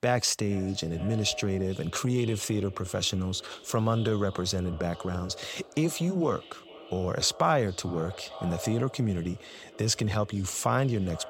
backstage and administrative and creative theater professionals from underrepresented backgrounds. If you work or aspire to work in the theater community, this can help you find your next